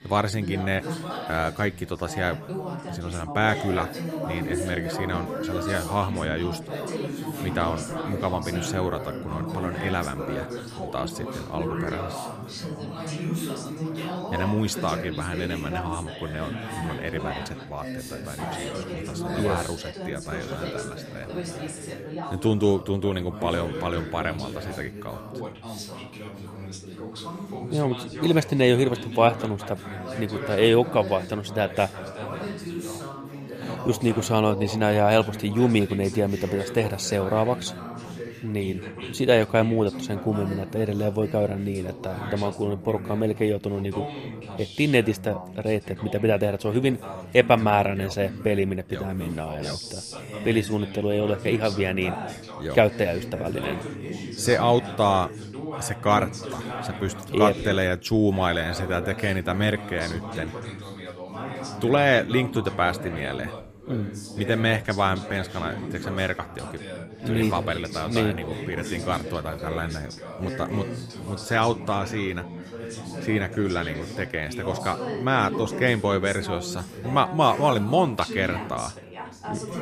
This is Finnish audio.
Ja Varsinkin ne kaikki tosiaan, siinä on pääkylä, niin esimerkiksi siinä on sellaisia hahmoja just mitä on mukavampi nyt seurata, kun ne on paljon elävämpiä kuin taas sitten alkuperäisessä. Ja ne muistaakin vähän enemmän ne hahmot, kun ne on, niillä on eri väriset vaatteet tai jotain yksityiskohtaista jotain Joo. vähän rusettia tai jotain tällaista. Ja ne tuntuu, tuntuu niin kuin paljon, paljon, paremmalta sitäkin kautta. Joo, mutta ilmeisesti ne ei ole hirveästi vaihtanut sitä, tai ei olekaan vaihtanut sitä, että Just niin kuin sanoit, niin sinä ajaa helposti jumiin, kun ei tiedä, mitä pitäisi tehdä seuraavaksi. Niin sitä ei ole muutettu sen kummemmin, että edelleen voi käydä niin, että tämä on kuullut, että porukka on melkein joutunut niin etsimään netistä reittejä, että mitä pitää tehdä. Se on hyvin epämääräinen jo. se peli, minne pitää jo. mennä aina. Että pelisuunnittelu ei ole ehkä ihan vielä niin jo. käyttäjäystävällinen. Se auttaa se kartta. Sä pystyt kattelemaan ja zoomailemaan sitä ja tekemään niitä merkkejä nytten Tulee linktuita miele. Mm. Miten me ehkä vain penskana, tiedätkö sä, merkatti jokin niin. paperille tai jotain, niin. niin kuin piirrettiin karttua tai tällainen, mutta, mutta, mutta, se auttaa siinä, siinä kyllä niin kuin sitä, koska mä tuossa boy versiossa mä, mä, mä, olin monta kertaa,